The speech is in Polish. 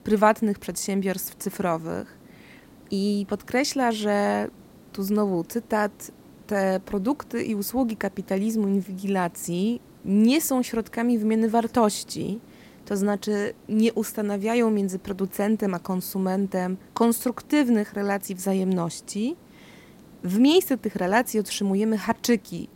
prywatnych przedsiębiorstw cyfrowych i podkreśla, że, tu znowu cytat, te produkty i usługi kapitalizmu, inwigilacji, nie są środkami wymiany wartości, to znaczy nie ustanawiają między producentem a konsumentem konstruktywnych relacji wzajemności. W miejsce tych relacji otrzymujemy haczyki,